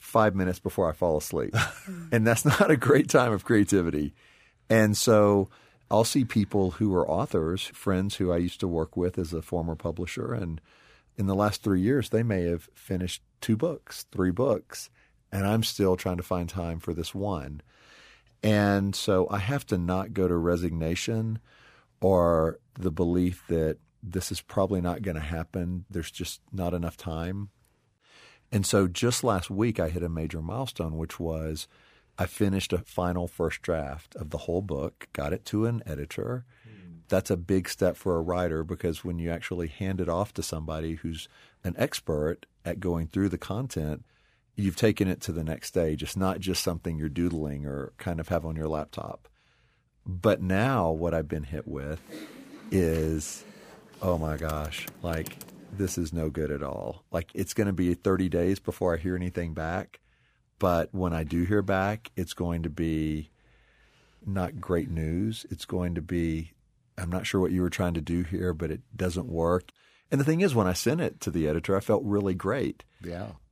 five minutes before I fall asleep. and that's not a great time of creativity. And so I'll see people who are authors, friends who I used to work with as a former publisher. And in the last three years, they may have finished two books, three books. And I'm still trying to find time for this one. And so I have to not go to resignation or the belief that. This is probably not going to happen. There's just not enough time. And so, just last week, I hit a major milestone, which was I finished a final first draft of the whole book, got it to an editor. Mm. That's a big step for a writer because when you actually hand it off to somebody who's an expert at going through the content, you've taken it to the next stage. It's not just something you're doodling or kind of have on your laptop. But now, what I've been hit with is Oh my gosh, like this is no good at all. Like it's going to be 30 days before I hear anything back. But when I do hear back, it's going to be not great news. It's going to be, I'm not sure what you were trying to do here, but it doesn't work. And the thing is, when I sent it to the editor, I felt really great. Yeah.